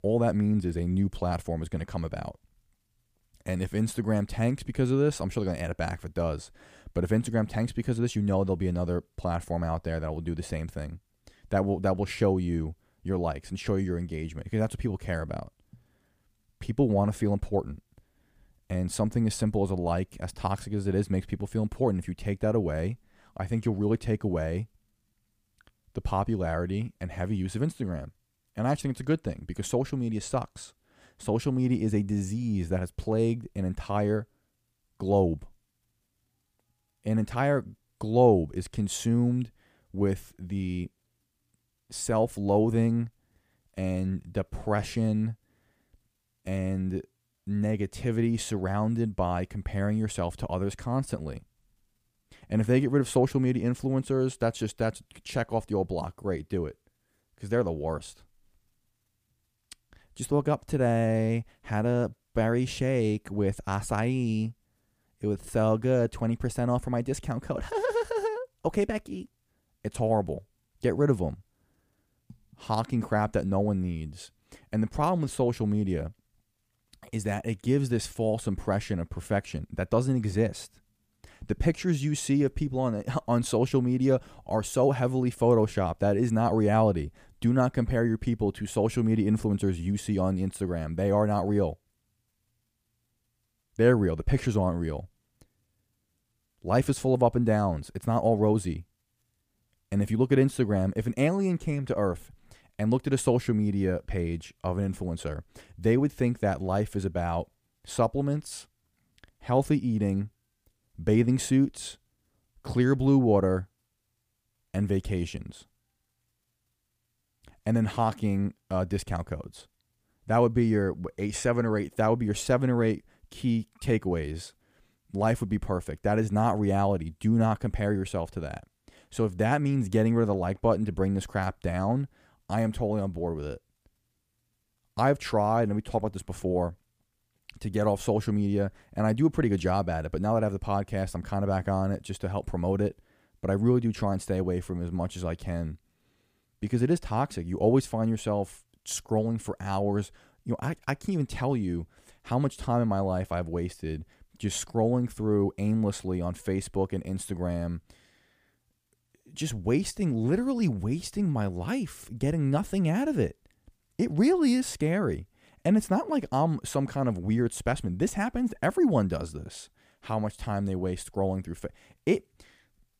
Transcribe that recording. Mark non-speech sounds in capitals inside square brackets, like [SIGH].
all that means is a new platform is going to come about and if instagram tanks because of this i'm sure they're going to add it back if it does but if instagram tanks because of this you know there'll be another platform out there that will do the same thing that will that will show you your likes and show you your engagement because that's what people care about People want to feel important. And something as simple as a like, as toxic as it is, makes people feel important. If you take that away, I think you'll really take away the popularity and heavy use of Instagram. And I actually think it's a good thing because social media sucks. Social media is a disease that has plagued an entire globe. An entire globe is consumed with the self loathing and depression. And negativity, surrounded by comparing yourself to others constantly, and if they get rid of social media influencers, that's just that's check off the old block. Great, do it because they're the worst. Just woke up today, had a berry shake with acai. It was so good. Twenty percent off for my discount code. [LAUGHS] okay, Becky, it's horrible. Get rid of them, hawking crap that no one needs. And the problem with social media is that it gives this false impression of perfection that doesn't exist. The pictures you see of people on on social media are so heavily photoshopped that is not reality. Do not compare your people to social media influencers you see on Instagram. They are not real. They're real, the pictures aren't real. Life is full of up and downs. It's not all rosy. And if you look at Instagram, if an alien came to earth and looked at a social media page of an influencer, they would think that life is about supplements, healthy eating, bathing suits, clear blue water, and vacations. and then hawking uh, discount codes. that would be your 7-8, that would be your 7-8 key takeaways. life would be perfect. that is not reality. do not compare yourself to that. so if that means getting rid of the like button to bring this crap down, i am totally on board with it i've tried and we talked about this before to get off social media and i do a pretty good job at it but now that i have the podcast i'm kind of back on it just to help promote it but i really do try and stay away from it as much as i can because it is toxic you always find yourself scrolling for hours you know I, I can't even tell you how much time in my life i've wasted just scrolling through aimlessly on facebook and instagram just wasting literally wasting my life getting nothing out of it it really is scary and it's not like I'm some kind of weird specimen this happens everyone does this how much time they waste scrolling through fa- it